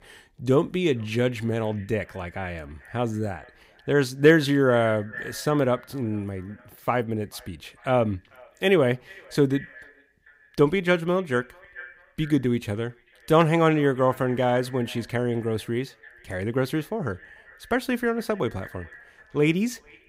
Don't be a judgmental dick like I am. How's that? There's there's your uh sum it up in my 5-minute speech. Um Anyway, so the, don't be a judgmental jerk. Be good to each other. Don't hang on to your girlfriend, guys, when she's carrying groceries. Carry the groceries for her, especially if you're on a subway platform. Ladies,